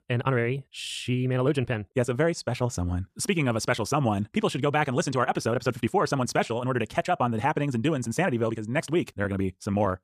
an honorary She Manologian pen yes a very special someone speaking of a special someone people should go back and listen to our episode episode 54 someone special in order to catch up on the happenings and doings in sanityville because next week there are going to be some more